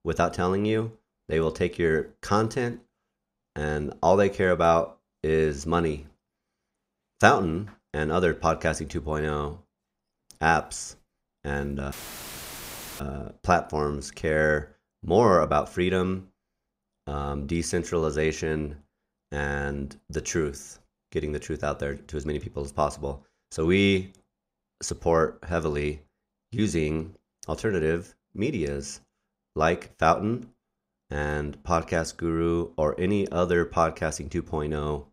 without telling you, they will take your content. And all they care about is money. Fountain and other Podcasting 2.0 apps and uh, platforms care more about freedom, um, decentralization, and the truth, getting the truth out there to as many people as possible. So we support heavily using alternative medias like Fountain. And Podcast Guru or any other Podcasting